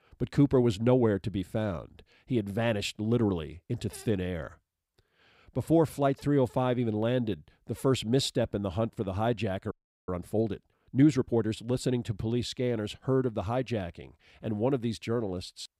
but Cooper was nowhere to be found. He had vanished literally into thin air. Before Flight 305 even landed, the first misstep in the hunt for the hijacker unfolded. News reporters listening to police scanners heard of the hijacking, and one of these journalists,